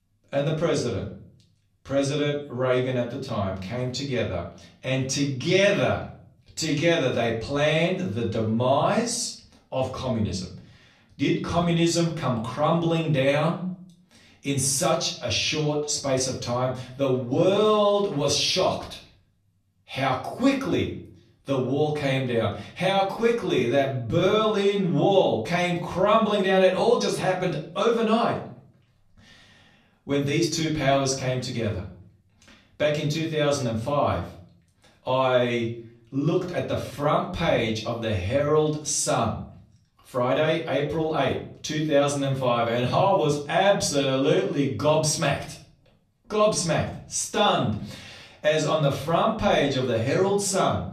and the president, President Reagan at the time, came together and together, together they planned the demise of communism. Did communism come crumbling down in such a short space of time? The world was shocked. How quickly the wall came down, how quickly that Berlin Wall came crumbling down. It all just happened overnight when these two powers came together. Back in 2005, I looked at the front page of the Herald Sun, Friday, April 8, 2005, and I was absolutely gobsmacked, gobsmacked, stunned. As on the front page of the Herald Sun